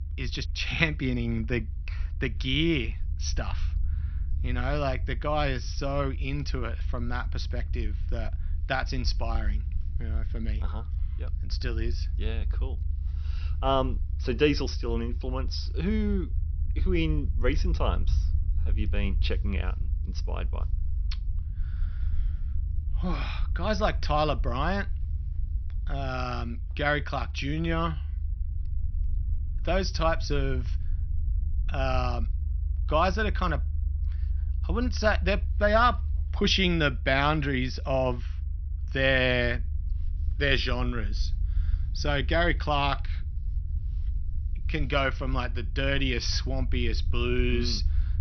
Is just championing the the gear stuff. You know, like the guy is so into it from that perspective that that's inspiring, you know, for me. Uh huh. Yep. And still is. Yeah, cool. Um, so Diesel's still an influence. Who, who in recent times have you been checking out and inspired by? Guys like Tyler Bryant, um, Gary Clark Jr., those types of uh, guys that are kind of—I wouldn't say they—they are pushing the boundaries of their their genres. So Gary Clark can go from like the dirtiest, swampiest blues mm.